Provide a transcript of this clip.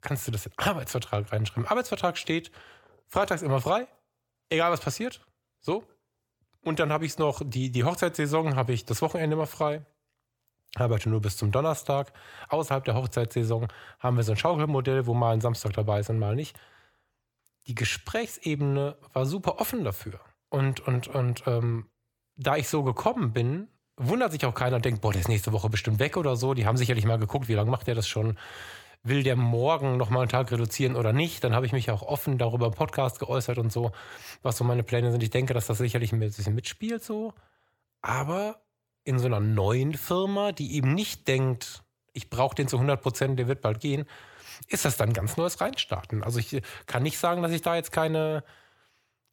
kannst du das in den Arbeitsvertrag reinschreiben. Arbeitsvertrag steht freitags immer frei, egal was passiert. So. Und dann habe ich es noch, die, die Hochzeitssaison habe ich das Wochenende immer frei. arbeite nur bis zum Donnerstag. Außerhalb der Hochzeitssaison haben wir so ein Schaukelmodell, wo mal ein Samstag dabei ist und mal nicht. Die Gesprächsebene war super offen dafür. Und, und, und ähm, da ich so gekommen bin, Wundert sich auch keiner und denkt, boah, der ist nächste Woche bestimmt weg oder so. Die haben sicherlich mal geguckt, wie lange macht der das schon? Will der morgen nochmal einen Tag reduzieren oder nicht? Dann habe ich mich ja auch offen darüber im Podcast geäußert und so, was so meine Pläne sind. Ich denke, dass das sicherlich ein bisschen mitspielt, so. Aber in so einer neuen Firma, die eben nicht denkt, ich brauche den zu 100 Prozent, der wird bald gehen, ist das dann ganz neues Reinstarten. Also ich kann nicht sagen, dass ich da jetzt keine